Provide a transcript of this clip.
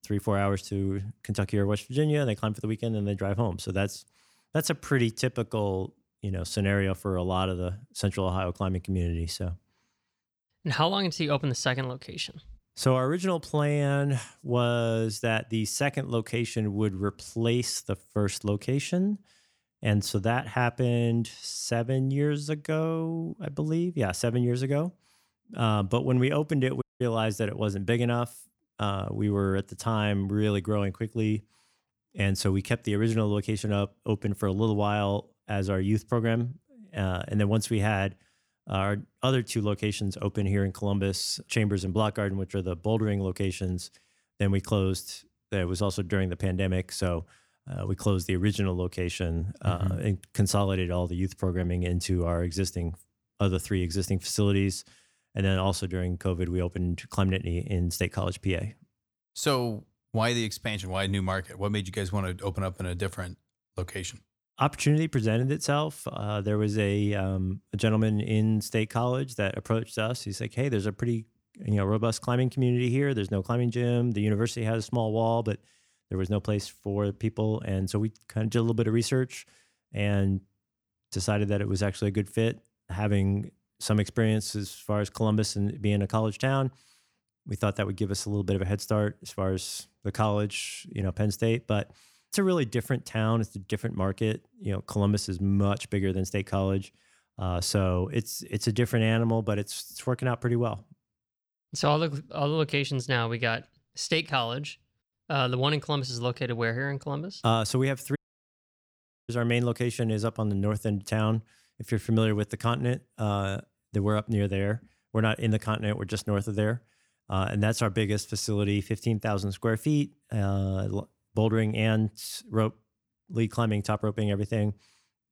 three, four hours to Kentucky or West Virginia and they climb for the weekend and they drive home. So that's, that's a pretty typical. You know, scenario for a lot of the Central Ohio climbing community. So, and how long until you open the second location? So, our original plan was that the second location would replace the first location, and so that happened seven years ago, I believe. Yeah, seven years ago. Uh, but when we opened it, we realized that it wasn't big enough. Uh, we were at the time really growing quickly, and so we kept the original location up open for a little while. As our youth program, uh, and then once we had our other two locations open here in Columbus, Chambers and Block Garden, which are the bouldering locations, then we closed. That was also during the pandemic, so uh, we closed the original location uh, mm-hmm. and consolidated all the youth programming into our existing other three existing facilities. And then also during COVID, we opened Clementine in State College, PA. So, why the expansion? Why new market? What made you guys want to open up in a different location? opportunity presented itself uh, there was a um, a gentleman in state college that approached us he's like hey there's a pretty you know robust climbing community here there's no climbing gym the university has a small wall but there was no place for people and so we kind of did a little bit of research and decided that it was actually a good fit having some experience as far as columbus and being a college town we thought that would give us a little bit of a head start as far as the college you know penn state but it's a really different town. It's a different market. You know, Columbus is much bigger than State College, uh, so it's it's a different animal. But it's it's working out pretty well. So all the all the locations now we got State College, uh, the one in Columbus is located where here in Columbus. Uh, so we have three Adventures, our main location is up on the north end of town. If you're familiar with the continent, uh, that we're up near there. We're not in the continent. We're just north of there, uh, and that's our biggest facility, fifteen thousand square feet. Uh, bouldering and rope lead climbing top roping everything